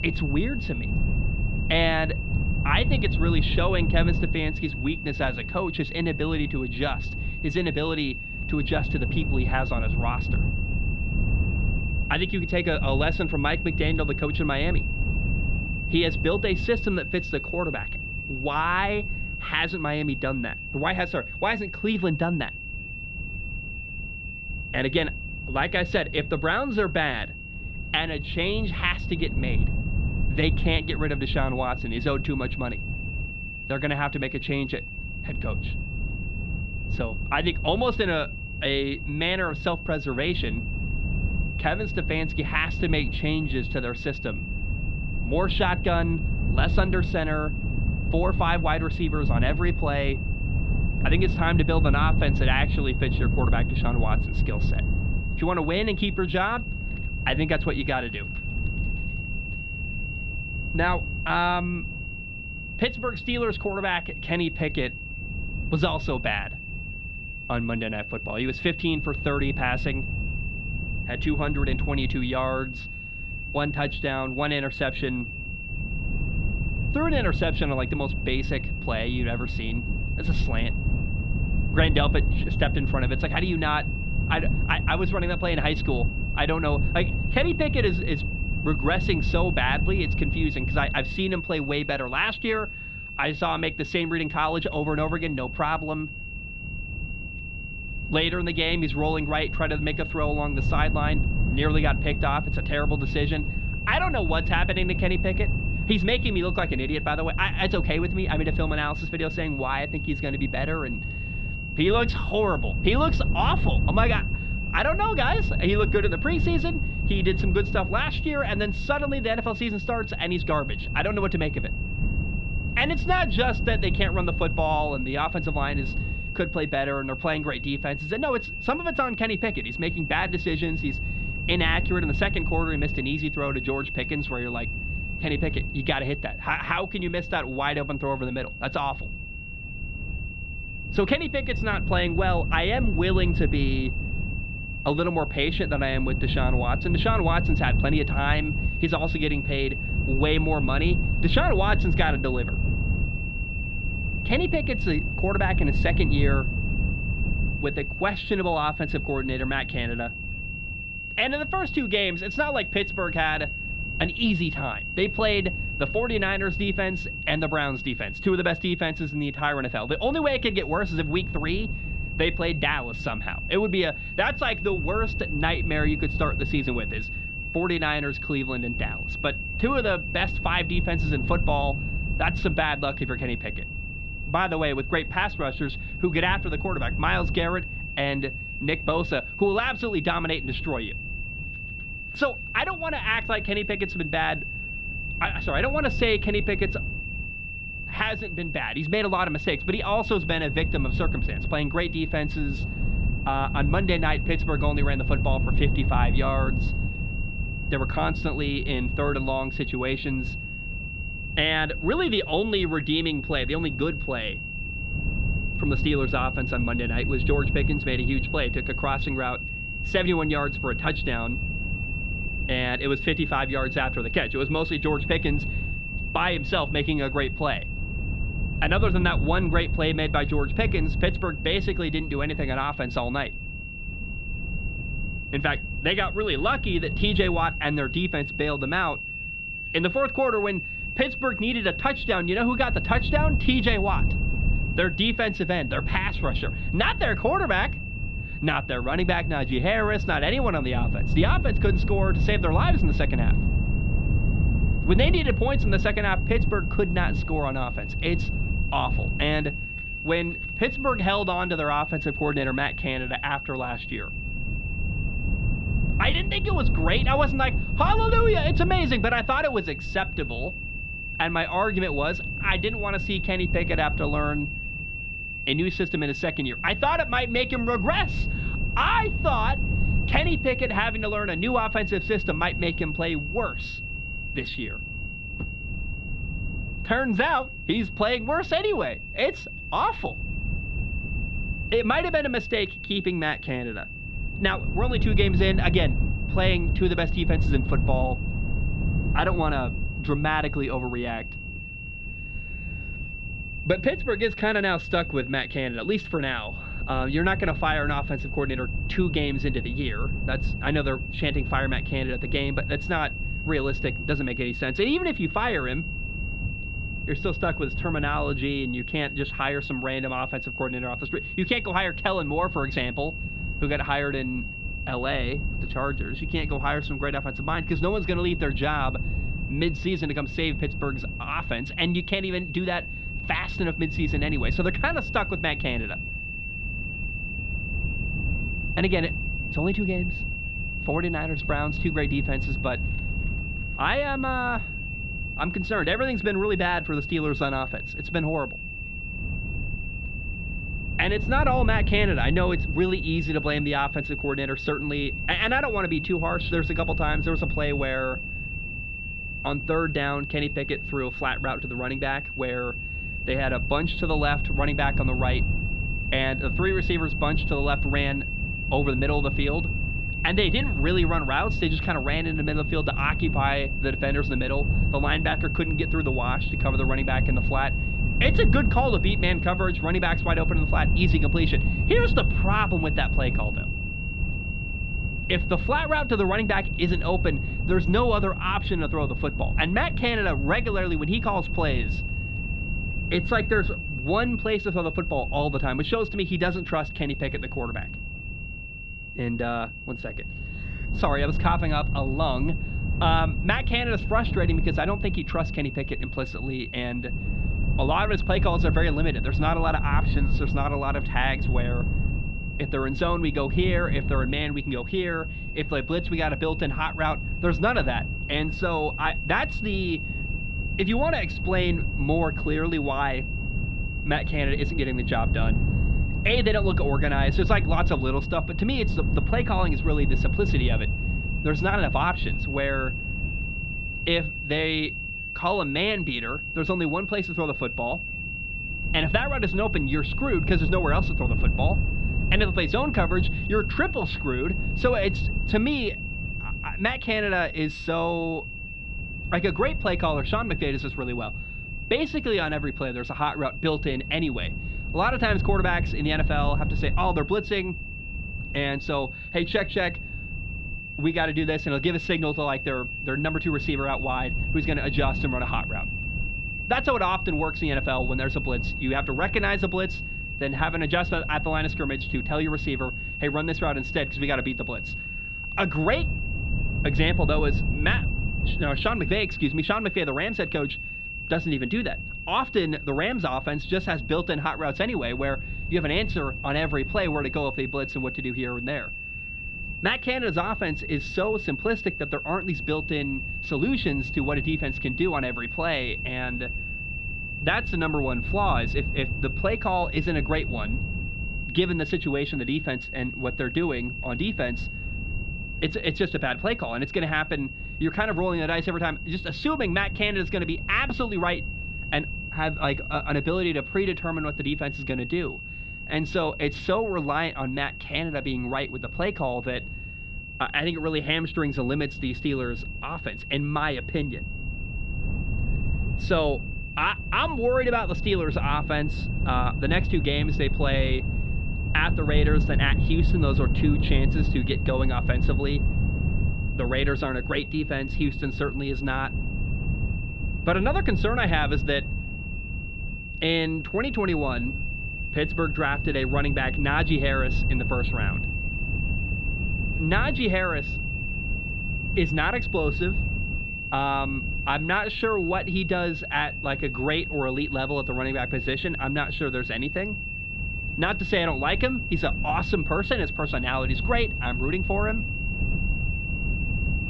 It's weird to me. And I think it's really showing Kevin Stefanski's weakness as a coach, his inability to adjust, his inability to adjust to the people he has on his roster. I think you could take a, a lesson from Mike McDaniel, the coach in Miami. He has built a system that fits the quarterback. Why hasn't Miami done that? Why, has, sorry, why hasn't Cleveland done that? And again, like I said, if the Browns are bad and a change has to get made, they can't get rid of Deshaun Watson. He's owed too much money. They're going to have to make a change at head coach. So I think, almost in a, a manner of self preservation, Kevin Stefanski has to make changes to their system. More shotgun, less under center, four or five wide receivers on every play. I think it's time to build an offense that actually fits your quarterback, Deshaun Watson's skill set. If you want to win and keep your job, I think that's what you got to do. Now, um, Pittsburgh Steelers quarterback Kenny Pickett was also bad on Monday Night Football. He was 15 for 30 passing, had 222 yards, one touchdown, one interception. Threw an interception on like the most basic play you'd ever seen. It's a slant. Grand Delpit stepped in front of it. It's like, how do you not? I, I, I was running that play in high school. I don't know. Like Kenny Pickett is is. Regressing so badly, it's confusing because I've seen him play way better last year. I saw him make the same reading college over and over again, no problem. Later in the game, he's rolling right, trying to make a throw along the sideline, nearly got picked off. It's a terrible decision. I don't know what's happening to Kenny Pickett. He's making me look like an idiot, by the way. I, it's okay with me. I made a film analysis video saying why I think he's going to be better, and he looks horrible. He looks awful. Oh my God. I don't know, guys. He looked good in the preseason. He did some good stuff last year, and then suddenly the NFL season starts, and he's garbage. I don't know what to make of it. And it's not just that they can't run the football, and the offensive line is could play better, and they're playing great defenses. And no, it's some of it's on Kenny Pickett. He's making bad decisions. He's inaccurate in the second quarter. He missed an easy throw to George Pickens, where you're like, Kenny Pickett, you got to hit that. How, how can you miss that wide open throw over the middle? That's awful. So Kenny Pickett's not playing well. I am willing to be a little more patient than i am with deshaun watson deshaun watson's had plenty of time he's also getting paid way more money deshaun watson's got to deliver kenny pickett's a quarterback in his second year with a questionable offensive coordinator matt canada and in the first two games it's not like pittsburgh had an easy time they played the 49ers defense and the browns defense two of the best defenses in the entire nfl the only way it could get worse is if week three they played Dallas somehow. It would be a that's like the worst nightmare you could start the season with is 49ers, Cleveland, and Dallas. But two of the best five defenses in football, that's some bad luck for Kenny Pickett. By the way, with great pass rushers who get after the quarterback, Miles Garrett and Nick Bosa, who will absolutely dominate and destroy you. So I don't want to act like Kenny Pickett's been bad. I, sorry, I don't want to say Kenny Pickett's Hasn't been bad. He's made a lot of mistakes, but he also has been a victim of circumstance, playing great defenses. Uh, on Monday night, Pittsburgh only ran the football for 55 yards. They were constantly in third and long situations. And really, the only redeeming play, the only good play from the Steelers' offense on Monday night was George Pickens made a huge play. Took a crossing route, 71 yards for a touchdown, and it was 55 yards after the catch. It was mostly George Pickens by himself making a great play. And other than that one great play made by George Pickens, Pittsburgh basically didn't do anything on offense all night. In fact, they got really lucky that TJ Watt and their defense bailed them out. In the fourth quarter, when Pittsburgh needed a touchdown, you know who got the touchdown? TJ Watt. Their defensive end, their pass rusher. Not their quarterback, not their running back, Najee Harris, not anyone on the offense. The offense couldn't score to save their lives in the second half. When they needed points in the second half, Pittsburgh could not score on offense. It's Awful. And when Pittsburgh held on to their offensive coordinator, Matt Canada, after last year, I didn't think it was great. I wasn't like, Hallelujah, it's amazing. But I thought it was acceptable. And my argument was I didn't want to see Kenny Pickett have to learn a new system in his second year. I thought it might make him regress. I thought Kenny Pickett having to learn a new offensive system might make him play worse this year turns out he's playing worse anyway it's awful it might have been a mistake keeping matt canada now we're only two games in again playing two of the best defenses in football i don't want to dramatically overreact but pittsburgh is kind of now stuck with matt canada at least for now uh, you're not going to fire an offensive coordinator two games into the year that's i know they're chanting fire matt canada at the game but that's not realistic doesn't make any sense and even if you fire him you're still stuck with terminology, and you can't just hire some random offensive coordinator off the street. You can't go hire Kellen Moore, for example, who got hired in LA with the Chargers. You can't go hire some great offensive mind because no one's going to leave their job midseason to come save Pittsburgh's offense, and you can't even do that fast enough midseason anyway. So they're kind of stuck with Matt Canada. And again, it's only two games: 49ers, Browns, two great defenses. But I am. Uh, I'm concerned. Everything's been really bad for the Steelers on offense. It's been horrible. And it's not all Matt Canada. I know it's really easy to blame the offensive coordinator certainly. And I don't want to be too harsh. There's a couple times there was a play where on third down, Kenny Pickett threw a flat route to the running back where they had a bunch to the left, running back on the right, and the three receivers bunch to the left ran over the middle of the field. And they didn't really run routes. They just kind of ran into the middle of the field to occupy the defenders in the middle. The linebacker couldn't get through the wash to cover the running back in the flat. It's a good call to beat man coverage. Running back's wide open in the flat. Easy completion. Here's the problem with that play call, though. If the flat route to the running back isn't open, there's no other option to throw the football. And Matt Canada regularly, when he calls plays, it's like there's one place to throw the football all the time, which shows to me he doesn't trust Kenny Pickett, the quarterback and uh, one second sorry i was coughing up a lung um, matt canada is frustrating because i don't think he trusts kenny pickett implicitly and a lot of his play calls are very limited there's not a lot of options there's not a lot of tags where if they're in zone we go here if they're in man we can go here if they like, blitz we got a built-in hot route there's none of that and so i that's the if you want to explain more clearly why matt canada isn't getting the job done a, they don't look organized. There's like lots of little stuff, but to me, it's the, the play calling is really the simplicity of it. There's not enough options where if they call a man beater, there's only one place to throw the football. And if that route isn't open, you're screwed because there's nowhere else to throw the football. And if they play zone coverage, you're triple screwed. So it's to me, Matt Canada is so like a great play caller. Sean McVeigh does this really well. Basically, on every play, there's a hot route built in anyway. A lot of times, quarterbacks in the NFL have to say, "Oh, they're blitzing," and so, "Hey, check, check. We got to do this," and it'll give a signal to like their their number two receiver out wide, who's going to adjust and run a hot route. That's how it often works in the NFL when there's a blitz. You have to recognize a blitz, then have an adjustment at the line of scrimmage to tell your receiver, "Hey, run this route instead," because we got to beat the blitz. A great example, though, is Matt, uh, Sean McVay, excuse me, Sean McVay, the Rams head coach doesn't even do that often the rams offense just has built-in hot routes anyway where you have an answer on every play where to go if they blitz and what to do here and there matt canada's offense is so simplistic that there aren't these built-in solutions to what a defense can do on every play and that's the number one flaw is if, if the play call isn't a great one given the situation the defense and what they're doing on defense it's, it's just a bad play call and it's going to happen you're kind of rolling the dice every time just assuming matt canada is going to be absolutely right and have like a, an ability to predetermine what the defense is going to do and so it's so reliant on matt canada being right with the play call that uh, i think it really hamstrings and limits the steelers offense in my opinion so I, i'm worried about the steelers offense uh, the next two games they play at the Raiders than at Houston, those are two chances to get going offensively. The Raiders aren't a great defense. Houston certainly is not. But another concern I have is that in 2021, Pittsburgh drafted a running back, Najee Harris, in the first round. Najee Harris is not explosive. Um, I'm not sure what he does at like a great or elite level at the running back position. I'm not sure there's anything. Not to say I don't like him; he's an awesome person. His personality is great. I'm rooting for him.